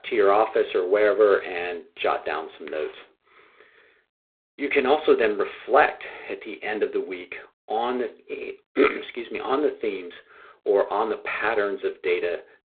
to your office or wherever and jot down some notes. You can also then reflect at the end of the week on the excuse me, on the themes or on the patterns of data